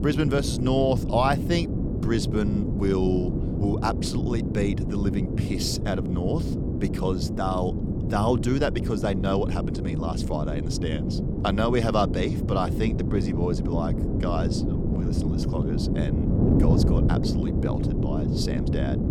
Brisbane versus North. I think Brisbane will will absolutely beat the living piss out of North because they'll. They'll do that because they know what happened to me last Friday in the stands. I know we have our beef, but I think the Brizzy boys will be like, guys, we listen to Liz List Cloggers and god has got absolutely belted by Sam's dad